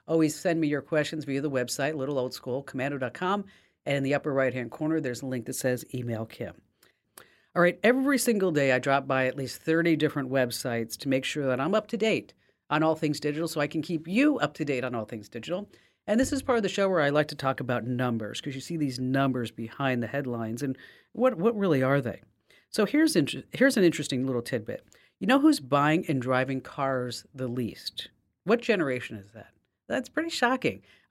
always send me your questions via the website littleoldschoolcommando.com and in the upper right-hand corner there's a link that says email kim. All right, every single day I drop by at least 30 different websites to make sure that I'm up to date on all things digital so I can keep you up to date on all things digital. And this is part of the show where I like to talk about numbers because you see these numbers behind the headlines and what what really are they? So here's inter- here's an interesting little tidbit. You know who's buying and driving cars the least? What generation is that? That's pretty shocking.